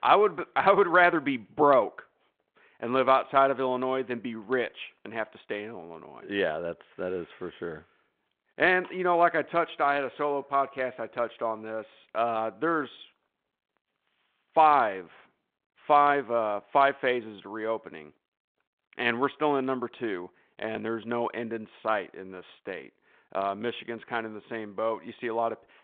I would I would rather be broke. And live outside of Illinois, then be rich and have to stay in Illinois. Yeah, that's that is for sure. And you know, like I touched, I had a solo podcast I touched on this. Uh there's five, five, uh, five phases to reopening. And we're still in number two, and there's no end in sight in this state. Uh Michigan's kind of in the same boat. You see a lot of